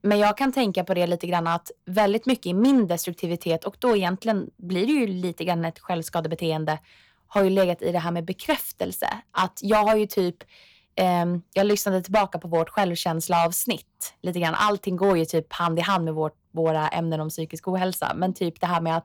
men jag kan tänka på det lite grann att väldigt mycket i min destruktivitet och då egentligen blir det ju lite grann ett självskadebeteende har ju legat i det här med bekräftelse. Att jag har ju typ. Eh, jag lyssnade tillbaka på vårt självkänslaavsnitt lite grann. Allting går ju typ hand i hand med vårt, våra ämnen om psykisk ohälsa. Men typ det här med